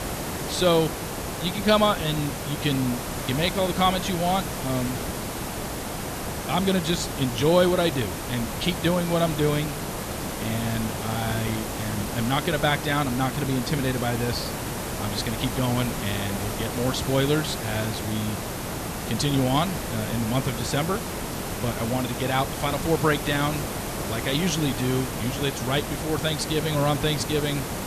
so you can come out and you can you can make all the comments you want. Um, I'm gonna just enjoy what I do and keep doing what I'm doing, and I am am not gonna back down. I'm not gonna be intimidated by this. I'm just gonna keep going, and you'll get more spoilers as we continue on uh, in the month of December. But I wanted to get out the Final Four breakdown. Like I usually do. Usually it's right before Thanksgiving or on Thanksgiving.